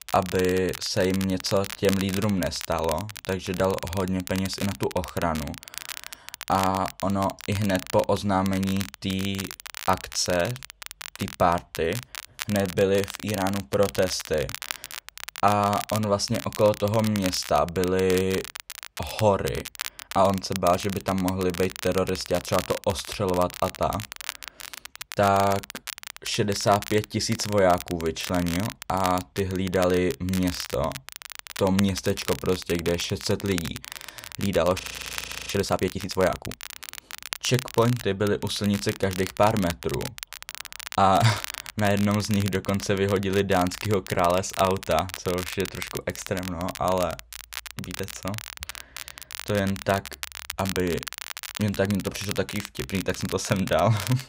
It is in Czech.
aby se jim něco těm lídrům nestalo, takže dal hodně peněz i na tu ochranu. A ono i hned po oznámení té akce, té párty, hned byly v Iránu protesty. A on vlastně okolo toho města byly hory a on se bál, že by tam mohli být teroristi a třeba to ostřelovat a tak. Tak 65 tisíc vojáků vyčlenil a ty hlídali město, to městečko prostě, kde je 600 lidí. Lídalo 65 tisíc vojáků. Checkpointy byly u silnice každých pár metrů. A na jednom z nich dokonce vyhodili dánského krále z auta, což je trošku extrémno, ale víte co? To jen tak, aby jen tak mě to přišlo taky vtipný, tak jsem to sem dal.